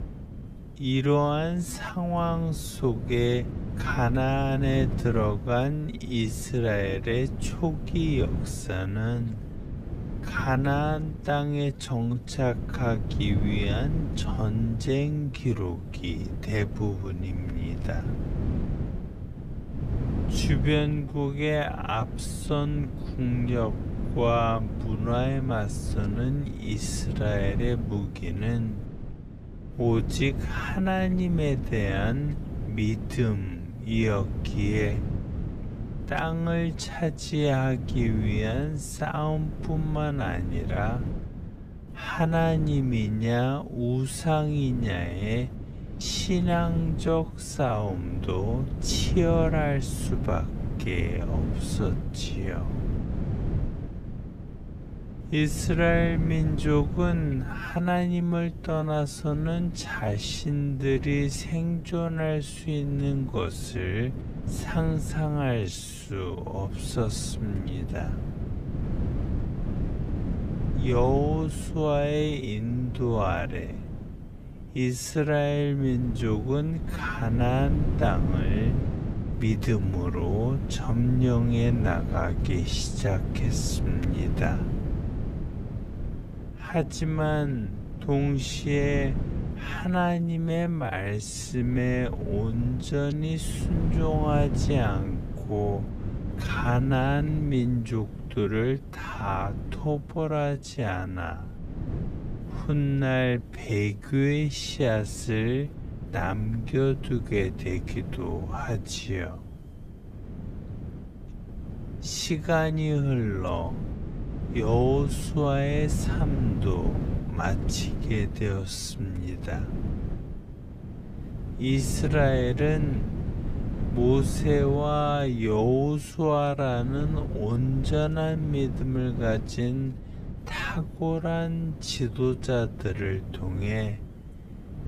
이러한 상황 속에 가나안에 들어간 이스라엘의 초기 역사는 가나안 땅에 정착하기 위한 전쟁 기록이 대부분입니다. 주변국의 앞선 국력과 문화에 맞서는 이스라엘의 무기는 오직 하나님에 대한 믿음이었기에 땅을 차지하기 위한 싸움뿐만 아니라 하나님이냐 우상이냐의 신앙적 싸움도 치열할 수밖에 없었지요. 이스라엘 민족은 하나님을 떠나서는 자신들이 생존할 수 있는 것을 상상할 수 없었습니다. 여호수아의 인도 아래 이스라엘 민족은 가나안 땅을 믿음으로 점령해 나가기 시작했습니다. 하지만 동시에 하나님의 말씀에 온전히 순종하지 않고 가나안 민족들을 다 토벌하지 않아. 훗날 배교의 씨앗을 남겨두게 되기도 하지요. 시간이 흘러 여호수아의 삶도 마치게 되었습니다. 이스라엘은 모세와 여호수아라는 온전한 믿음을 가진 탁월한 지도자들을 통해